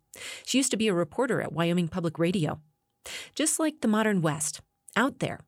She used to be a reporter at Wyoming Public Radio. Just like the modern West, Out There